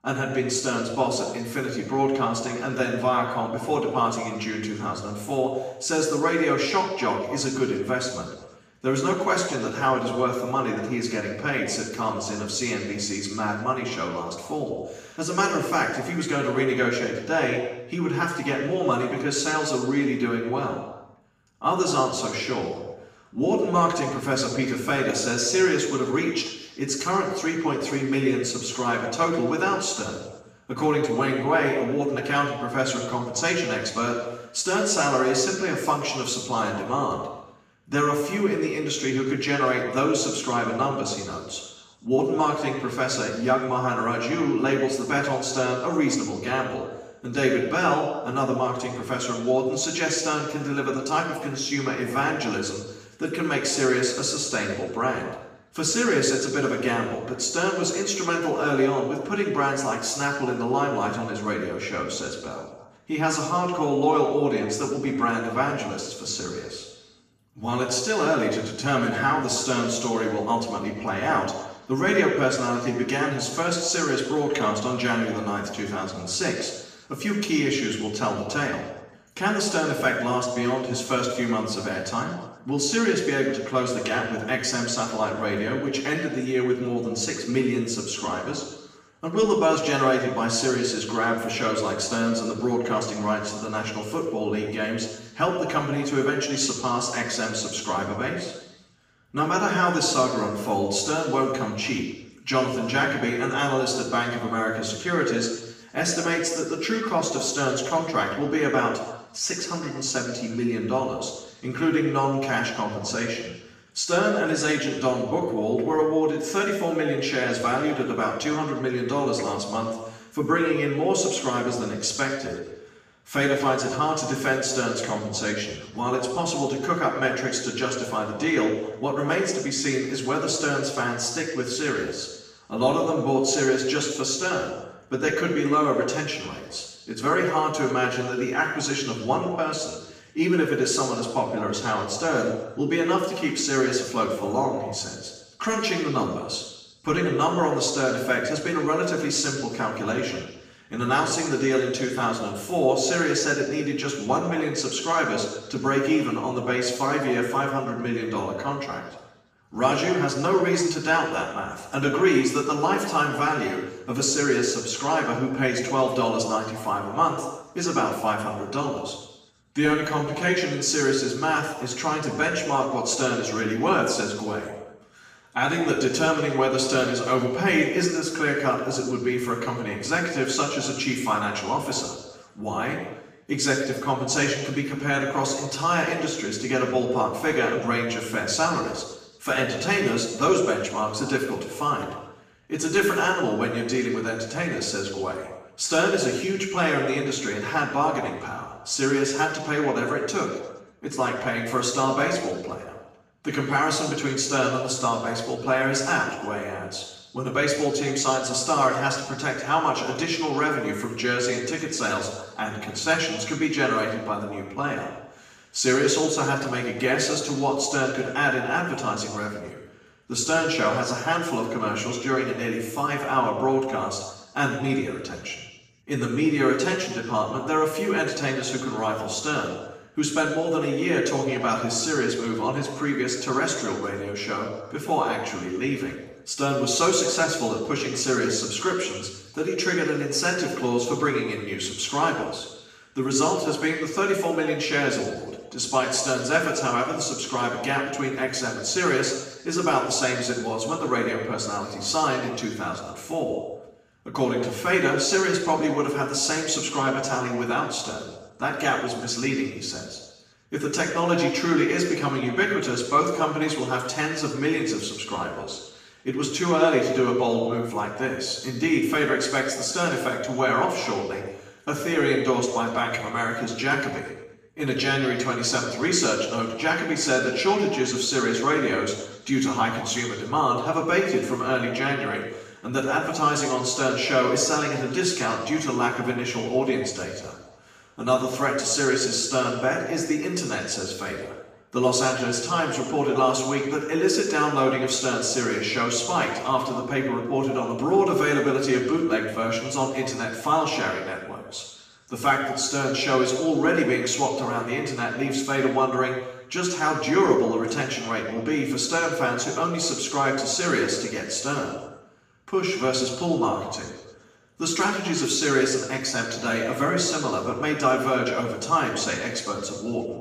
and had been Stern's boss at Infinity Broadcasting and then Viacom before departing in June 2004, says the radio shock jock is a good investment. There is no question that Howard is worth the money that he is getting paid, said Karmazin of CNBC's Mad Money show last fall. As a matter of fact, if he was going to renegotiate today, he would have to get more money because sales are really doing well. Others aren't so sure. Wharton marketing professor Peter Fader says Sirius would have reached its current 3.3 million subscriber total without Stern. According to Wayne Guey, a Wharton accounting professor and compensation expert, Stern's salary is simply a function of supply and demand. There are few in the industry who could generate those subscriber numbers, he notes. Warden marketing professor Yagmohan Raju labels the bet on Stern a reasonable gamble, and David Bell, another marketing professor at Warden, suggests Stern can deliver the type of consumer evangelism that can make Sirius a sustainable brand. For Sirius, it's a bit of a gamble, but Stern was instrumental early on with putting brands like Snapple in the limelight on his radio show, says Bell. He has a hardcore loyal audience that will be brand evangelists for Sirius. While it's still early to determine how the Stern story will ultimately play out, the radio personality began his first Sirius broadcast on January 9, 2006. A few key issues will tell the tale. Can the Stern effect last beyond his first few months of airtime? Will Sirius be able to close the gap with XM Satellite Radio, which ended the year with more than 6 million subscribers? And will the buzz generated by Sirius's grab for shows like Stern's and the broadcasting rights to the National Football League games help the company to eventually surpass XM's subscriber base? No matter how this saga unfolds, Stern won't come cheap. Jonathan Jacoby, an analyst at Bank of America Securities, estimates that the true cost of Stern's contract will be about $670 million, including non-cash compensation. Stern and his agent Don Bookwald were awarded 34 million shares valued at about $200 million last month for bringing in more subscribers than expected. Fader finds it hard to defend Stern's compensation. While it's possible to cook up metrics to justify the deal, what remains to be seen is whether Stern's fans stick with Sirius. A lot of them bought Sirius just for Stern, but there could be lower retention rates. It's very hard to imagine that the acquisition of one person, even if it is someone as popular as Howard Stern, will be enough to keep Sirius afloat for long, he says. Crunching the numbers. Putting a number on the Stern effect has been a relatively simple calculation. In announcing the deal in 2004, Sirius said it needed just 1 million subscribers to break even on the base 5 year $500 million contract. Raju has no reason to doubt that math and agrees that the lifetime value of a Sirius subscriber who pays $12.95 a month is about $500. The only complication in Sirius's math is trying to benchmark what Stern is really worth, says Gui. Adding that determining whether Stern is overpaid isn't as clear cut as it would be for a company executive, such as a chief financial officer. Why? Executive compensation can be compared across entire industries to get a ballpark figure and range of fair salaries. For entertainers, those benchmarks are difficult to find. It's a different animal when you're dealing with entertainers, says Gui. Stern is a huge player in the industry and had bargaining power. Sirius had to pay whatever it took. It's like paying for a star baseball player. The comparison between Stern and a star baseball player is apt, Gway adds. When a baseball team signs a star, it has to protect how much additional revenue from jersey and ticket sales and concessions can be generated by the new player. Sirius also had to make a guess as to what Stern could add in advertising revenue. The Stern Show has a handful of commercials during a nearly five hour broadcast and media attention. In the media attention department, there are few entertainers who can rival Stern who spent more than a year talking about his Sirius move on his previous terrestrial radio show before actually leaving. Stern was so successful at pushing Sirius subscriptions that he triggered an incentive clause for bringing in new subscribers. The result has been the 34 million shares award. Despite Stern's efforts, however, the subscriber gap between XM and Sirius is about the same as it was when the radio personality signed in 2004. According to Fader, Sirius probably would have had the same subscriber tally without Stern. That gap was misleading, he says. If the technology truly is becoming ubiquitous, both companies will have tens of millions of subscribers. It was too early to do a bold move like this. Indeed, Fader expects the Stern effect to wear off shortly. A theory endorsed by Bank of America's Jacoby. In a January 27th research note, Jacoby said that shortages of Sirius radios due to high consumer demand have abated from early January, and that advertising on Stern's show is selling at a discount due to lack of initial audience data. Another threat to Sirius' Stern bet is the Internet, says Fader. The Los Angeles Times reported last week that illicit downloading of Stern's Sirius show spiked after the paper reported on the broad availability of bootlegged versions on Internet file sharing networks. The fact that Stern's show is already being swapped around the Internet leaves Fader wondering just how durable the retention rate will be for Stern fans who only subscribe to Sirius to get Stern. Push versus pull marketing. The strategies of Sirius and XM today are very similar but may diverge over time, say experts at Wharton.